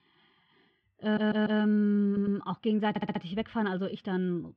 auch gegenseitig wegfahren, also ich dann